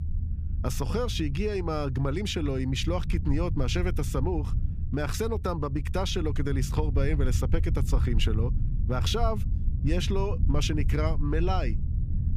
הסוחר שהגיע עם הגמלים שלו, עם משלוח קטניות מהשבט הסמוך, מאחסן אותם בבקתה שלו כדי לסחור בהם ולספק את הצרכים שלו, ועכשיו יש לו מה שנקרא מלאי.